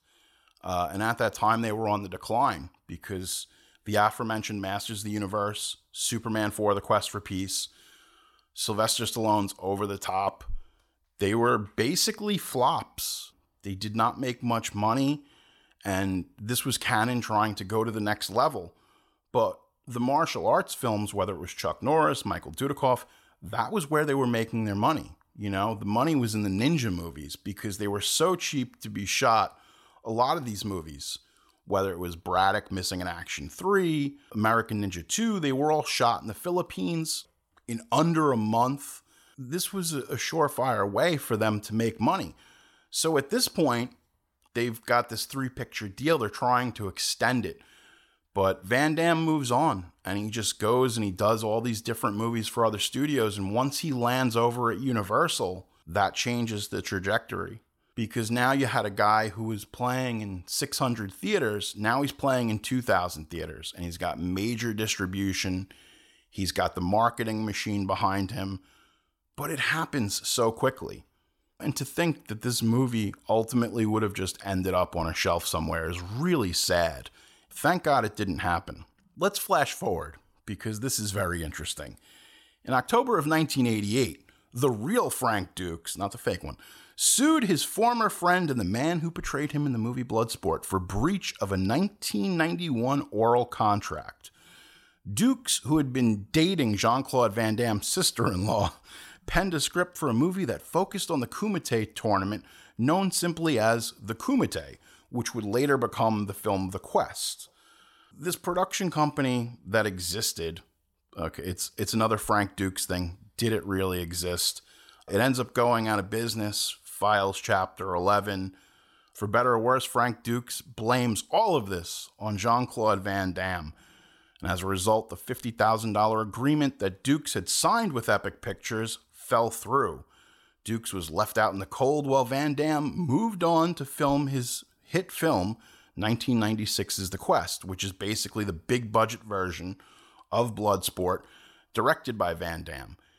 Uh, and at that time, they were on the decline because the aforementioned Masters of the Universe, Superman for The Quest for Peace, Sylvester Stallone's Over the Top, they were basically flops. They did not make much money and this was canon trying to go to the next level. But the martial arts films, whether it was Chuck Norris, Michael Dudikoff, that was where they were making their money. You know, the money was in the ninja movies because they were so cheap to be shot. A lot of these movies, whether it was Braddock missing in Action 3, American Ninja 2, they were all shot in the Philippines in under a month. This was a surefire way for them to make money. So at this point, They've got this three picture deal. They're trying to extend it. But Van Damme moves on and he just goes and he does all these different movies for other studios. And once he lands over at Universal, that changes the trajectory because now you had a guy who was playing in 600 theaters. Now he's playing in 2,000 theaters and he's got major distribution. He's got the marketing machine behind him, but it happens so quickly and to think that this movie ultimately would have just ended up on a shelf somewhere is really sad thank god it didn't happen let's flash forward because this is very interesting in october of 1988 the real frank dukes not the fake one sued his former friend and the man who portrayed him in the movie bloodsport for breach of a 1991 oral contract dukes who had been dating jean-claude van damme's sister-in-law Penned a script for a movie that focused on the Kumite tournament, known simply as the Kumite, which would later become the film *The Quest*. This production company that existed—it's—it's okay, it's another Frank Dukes thing. Did it really exist? It ends up going out of business. Files Chapter Eleven. For better or worse, Frank Dukes blames all of this on Jean-Claude Van Damme, and as a result, the fifty-thousand-dollar agreement that Dukes had signed with Epic Pictures. Fell through. Duke's was left out in the cold while Van Dam moved on to film his hit film, 1996's *The Quest*, which is basically the big budget version of *Bloodsport*, directed by Van Dam,